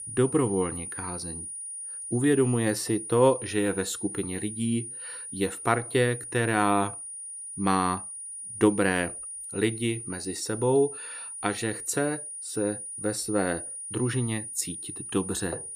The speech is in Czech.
dobrovolně kázeň. Uvědomuje si to, že je ve skupině lidí, je v partě, která má dobré lidi mezi sebou, a že chce se ve své družině cítit dobře.